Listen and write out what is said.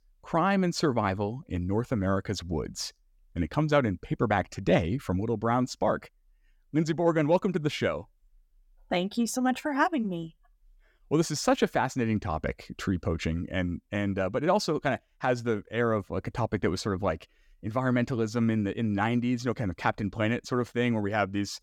Crime and Survival in North America's Woods. And it comes out in paperback today from Little Brown Spark, Lindsay Borgan, Welcome to the show. Thank you so much for having me. Well, this is such a fascinating topic, tree poaching, and and uh, but it also kind of has the air of like a topic that was sort of like environmentalism in the in '90s, you know, kind of Captain Planet sort of thing, where we have these.